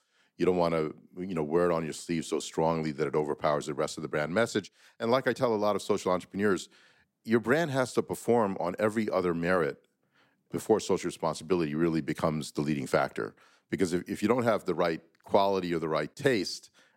You don't want to, you know, wear it on your sleeve so strongly that it overpowers the rest of the brand message. And like I tell a lot of social entrepreneurs, your brand has to perform on every other merit before social responsibility really becomes the leading factor. Because if, if you don't have the right quality or the right taste,